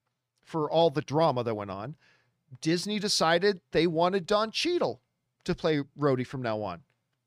for all the drama that went on, Disney decided they wanted Don Cheadle to play rody from now on